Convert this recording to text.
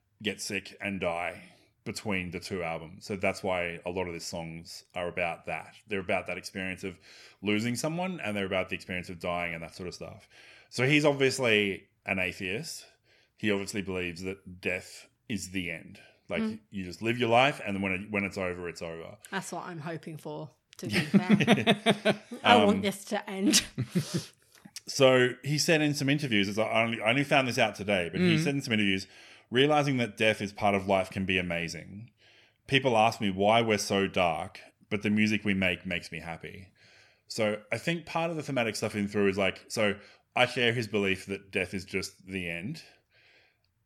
get sick and die between the two albums. So that's why a lot of his songs are about that. They're about that experience of losing someone and they're about the experience of dying and that sort of stuff. So he's obviously an atheist. He obviously believes that death is the end. Like mm. you just live your life and then it, when it's over, it's over. That's what I'm hoping for. To yeah. i um, want this to end so he said in some interviews i only found this out today but mm-hmm. he said in some interviews realizing that death is part of life can be amazing people ask me why we're so dark but the music we make makes me happy so i think part of the thematic stuff in through is like so i share his belief that death is just the end